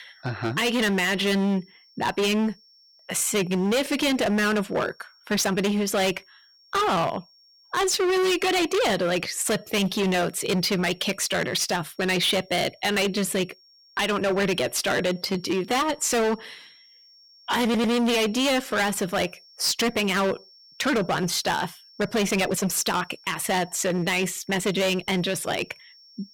I can imagine that being a significant amount of work for somebody who's like, oh, that's a really good idea to like slip thank you notes into my Kickstarter stuff when I ship it. And I just like I don't know where to get started to do that. So, I mean, the idea for us of like stripping out turtle bun stuff, replacing it with some stock assets and nice messaging, and just like